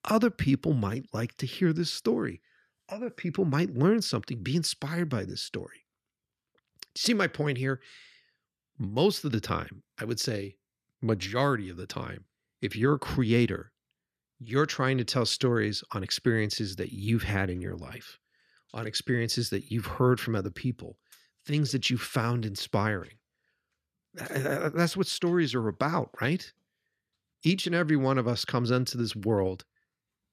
other people might like to hear this story. Other people might learn something, be inspired by this story. See my point here? Most of the time, I would say, Majority of the time, if you're a creator, you're trying to tell stories on experiences that you've had in your life, on experiences that you've heard from other people, things that you found inspiring. That's what stories are about, right? Each and every one of us comes into this world,